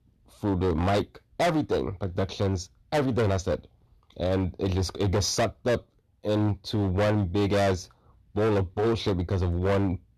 through the mic everything productions everything i said and it just it gets sucked up into one big ass bowl of bullshit because of one